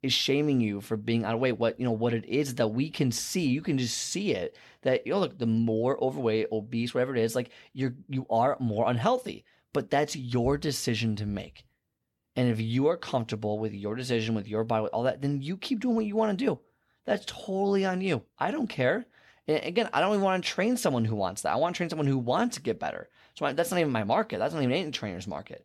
is shaming you for being out of weight. What you know, what it is that we can see, you can just see it that you know, look the more overweight, obese, whatever it is, like you're you are more unhealthy. But that's your decision to make. And if you are comfortable with your decision, with your body, with all that, then you keep doing what you want to do. That's totally on you. I don't care. And again, I don't even want to train someone who wants that. I want to train someone who wants to get better. So that's not even my market. That's not even a trainer's market.